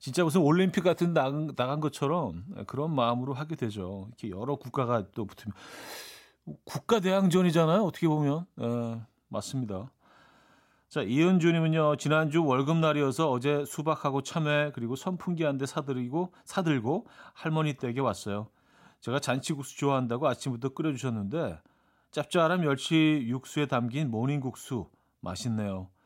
진짜 무슨 올림픽 같은 데 나간 것처럼 그런 마음으로 하게 되죠. 이렇게 여러 국가가 또 붙으면. 국가 대항전이잖아요. 어떻게 보면, 네, 맞습니다. 자 이은준님은요 지난주 월급 날이어서 어제 수박하고 참외 그리고 선풍기 한대 사들이고 사들고 할머니 댁에 왔어요. 제가 잔치국수 좋아한다고 아침부터 끓여 주셨는데 짭짤한 멸치 육수에 담긴 모닝 국수 맛있네요.